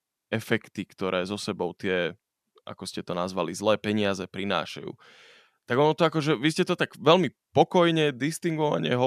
efekty, ktoré zo sebou tie, ako ste to nazvali, zlé peniaze prinášajú. Tak ono to akože, vy ste to tak veľmi pokojne, distingovane